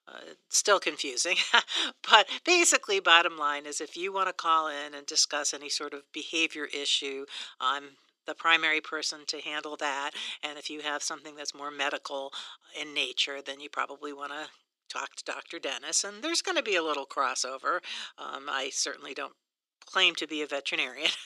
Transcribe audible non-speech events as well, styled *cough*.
Uh, still confusing. *laughs* but basically, bottom line is if you want to call in and discuss any sort of behavior issue, I'm the primary person to handle that. And if you have something that's more medical in nature, then you probably want to talk to Dr. Dennis. And there's going to be a little crossover. Um, I certainly don't. Claim to be a veterinarian,